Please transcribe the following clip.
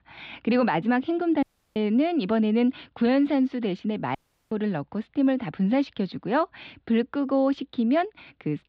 그리고 마지막 행굼 단계는 이번에는 구연산수 대신에 맑은 물을 넣고 스팀을 다 분사시켜 주고요. 불 끄고 식히면 그